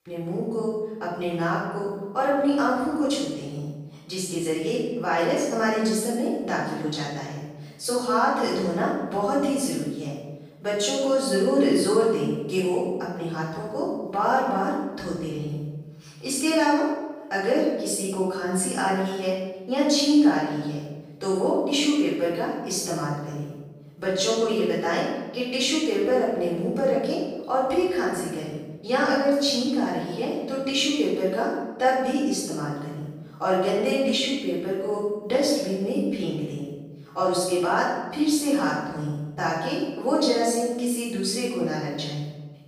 منہ کو اپنے ناک کو اور اپنی آنکھوں کو چھوتے ہیں جس کے ذریعے وائرس ہمارے جسم میں داخل ہو جاتا ہے سو ہاتھ دھونا بہت ہی ضروری ہے بچوں کو ضرور زور دیں کہ وہ اپنے ہاتھوں کو بار بار دھوتے رہیں اس کے علاوہ اگر کسی کو کھانسی آ رہی ہے یا چھینک آ رہی ہے تو وہ ٹشو پیپر کا استعمال کرے بچوں کو یہ بتائیں کہ ٹشو پیپر اپنے منہ پر رکھیں اور پھر کھانسی کریں یا اگر چھینک آ رہی ہے تو ٹشو پیپر کا تب بھی استعمال کریں اور گندے ٹشو پیپر کو ڈسٹ بن میں پھینک دیں اور اس کے بعد پھر سے ہاتھ دھوئیں تاکہ وہ جراثیم کسی دوسرے کو نہ لگ جائیں۔